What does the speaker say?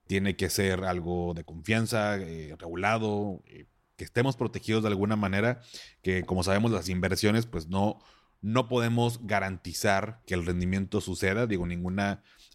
tiene que ser algo de confianza, eh, regulado, eh, que estemos protegidos de alguna manera, que como sabemos las inversiones, pues no, no podemos garantizar que el rendimiento suceda, digo ninguna,